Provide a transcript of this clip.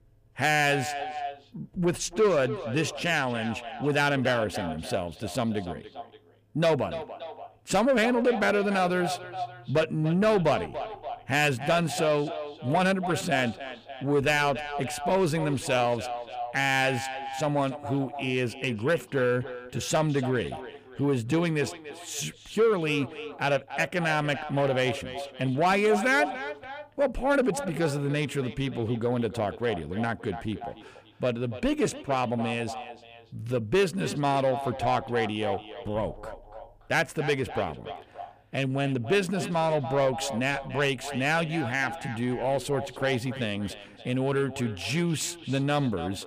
has withstood this challenge without embarrassing themselves to some degree. Nobody. Some have handled it better than others, but nobody has done so 100% without exposing themselves as someone who is a grifter. To some degree, who is doing this purely out of economic motivations. And why is that? Well, part of it's because of the nature of the people who go into talk radio. They're not good people. But the biggest problem is the business model for talk radio broke. That's the biggest problem. And when the business model breaks, now you have to do all sorts of crazy things in order to juice the numbers